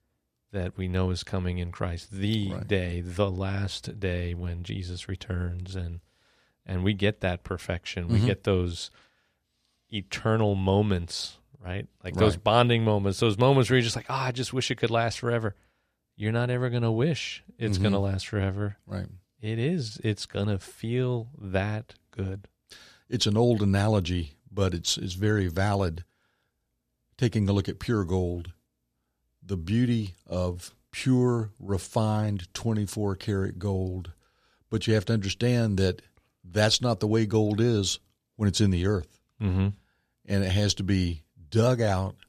that we know is coming in Christ. The right. day, the last day when Jesus returns and and we get that perfection. We mm-hmm. get those eternal moments, right? Like right. those bonding moments, those moments where you're just like, Oh, I just wish it could last forever. You're not ever gonna wish it's mm-hmm. gonna last forever. Right. It is it's gonna feel that good. It's an old analogy. But it's it's very valid. Taking a look at pure gold, the beauty of pure, refined twenty-four karat gold. But you have to understand that that's not the way gold is when it's in the earth, mm-hmm. and it has to be dug out,